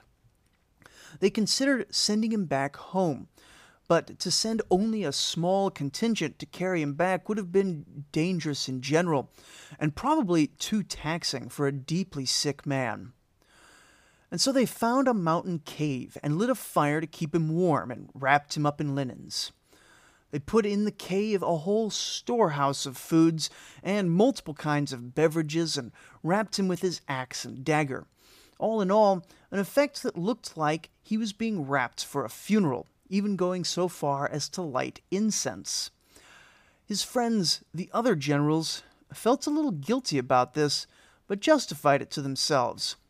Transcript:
They considered sending him back home, but to send only a small contingent to carry him back would have been dangerous in general, and probably too taxing for a deeply sick man. And so they found a mountain cave and lit a fire to keep him warm and wrapped him up in linens. They put in the cave a whole storehouse of foods and multiple kinds of beverages and wrapped him with his axe and dagger. All in all, an effect that looked like he was being wrapped for a funeral, even going so far as to light incense. His friends, the other generals, felt a little guilty about this, but justified it to themselves.